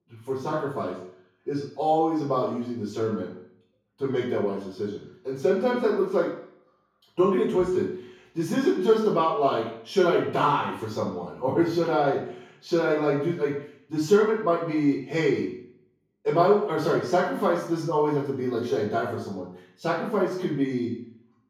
for sacrifice is always about using discernment to make that wise decision and sometimes yeah. that looks like don't get it twisted this isn't just about like should i die for someone or should i should i like do like discernment might be hey Am I or sorry, sacrifice doesn't always have to be like, should I die for someone? Sacrifice could be,